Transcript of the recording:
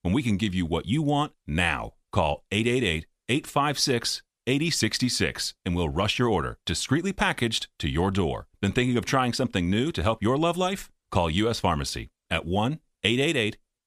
when we can give you what you want now? Call 888 856 8066 and we'll rush your order, discreetly packaged to your door. Been thinking of trying something new to help your love life? call US Pharmacy at